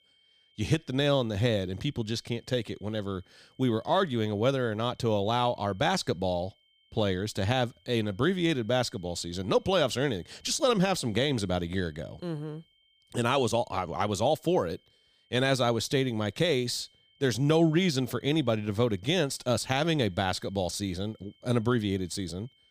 you hit the nail on the head, and people just can't take it whenever we were arguing whether or not to allow our basketball players to have an abbreviated basketball season, no playoffs or anything. Just let them have some games about a year ago. Mm-hmm. And I was, all, I, I was all for it, and as I was stating my case, there's no reason for anybody to vote against us having a basketball season, an abbreviated season.